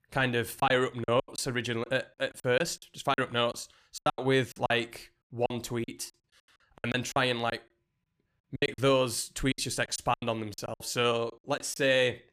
kind of fire up notes originally at, at first, just fire up notes. Start with like one tweet, and then try and like. Make those tweets just expand on themselves. So let's say